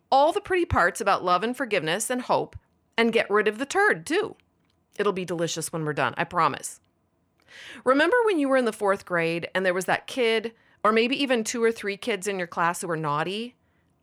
all the pretty parts about love and forgiveness and hope and get rid of the turd, too. It'll be delicious when we're done, I promise. Remember when you were in the fourth grade and there was that kid, or maybe even two or three kids in your class who were naughty?